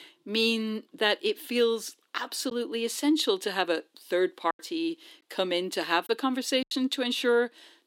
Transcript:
mean that it feels, Absolutely essential to have a third party come in to have the conversation to ensure